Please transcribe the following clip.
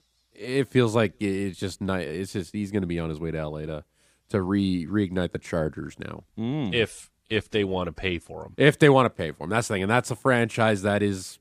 it feels like it's just not, It's just he's going to be on his way to L.A. To, to re reignite the Chargers now. If if they want to pay for him, if they want to pay for him, that's the thing, and that's a franchise that is